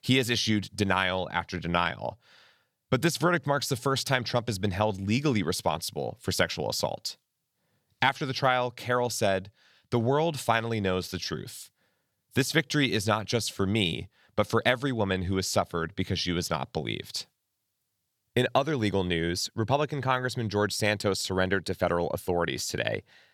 He has issued denial after denial. But this verdict marks the first time Trump has been held legally responsible for sexual assault. After the trial, Carroll said, The world finally knows the truth. This victory is not just for me, but for every woman who has suffered because she was not believed. In other legal news, Republican Congressman George Santos surrendered to federal authorities today.